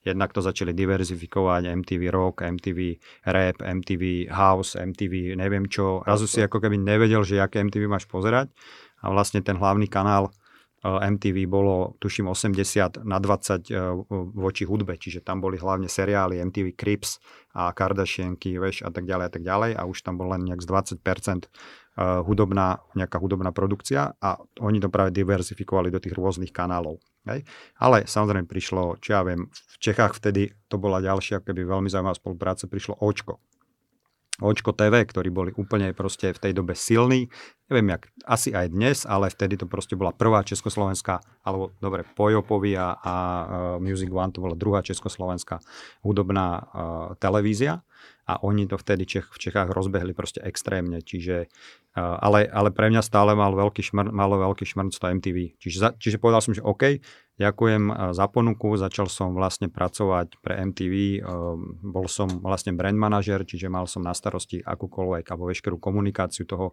jednak to začali diverzifikovať. MTV rock, MTV rap, MTV house, MTV neviem čo. Raz si ako keby nevedel, že aké MTV máš pozerať. A vlastne ten hlavný kanál... MTV bolo, tuším, 80 na 20 voči hudbe. Čiže tam boli hlavne seriály MTV Crips a Kardashianky, veš, a tak ďalej, a tak ďalej. A už tam bol len nejak z 20% hudobná, nejaká hudobná produkcia. A oni to práve diverzifikovali do tých rôznych kanálov. Hej. Ale samozrejme prišlo, čo ja viem, v Čechách vtedy to bola ďalšia, keby veľmi zaujímavá spolupráca, prišlo očko. Očko TV, ktorí boli úplne proste v tej dobe silný, neviem jak asi aj dnes, ale vtedy to proste bola prvá Československá, alebo dobre Pojopovia a, a Music One, to bola druhá Československá hudobná uh, televízia a oni to vtedy Čech, v Čechách rozbehli proste extrémne, čiže, uh, ale, ale pre mňa stále malo veľký šmrn, malo veľký šmrn, to MTV, čiže, za, čiže povedal som, že OK. Ďakujem za ponuku, začal som vlastne pracovať pre MTV, bol som vlastne brand manažer, čiže mal som na starosti akúkoľvek alebo veškerú komunikáciu toho,